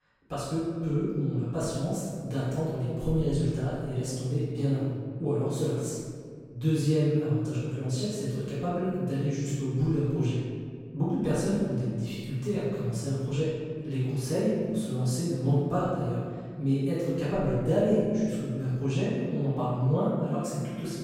parce que peu ont la patience d'attendre les premiers résultats et laissent tomber bien avant ou alors se lasse. Deuxième avantage concurrentiel, c'est être capable d'aller jusqu'au bout d'un projet. Beaucoup de personnes ont des difficultés à commencer un projet. Les conseils pour se lancer ne manquent pas d'ailleurs. Mais être capable d'aller jusqu'au bout d'un projet, on en parle moins alors que c'est tout aussi